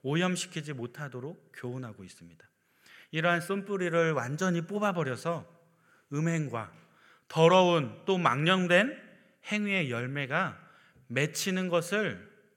오염시키지 못하도록 교훈하고 있습니다. 이러한 쓴 뿌리를 완전히 뽑아 버려서 음행과 더러운 또 망령된 행위의 열매가 맺히는 것을